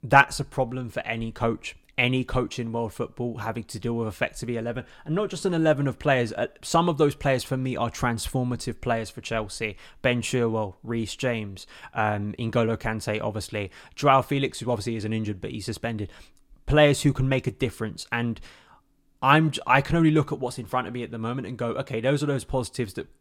that's a problem for any coach any coach in world football having to deal with effectively 11 and not just an 11 of players, uh, some of those players for me are transformative players for Chelsea. Ben Sherwell, Reese James, um, Ngolo Kante, obviously, Joel Felix, who obviously isn't injured but he's suspended. Players who can make a difference, and I'm j- I can only look at what's in front of me at the moment and go, okay, those are those positives that.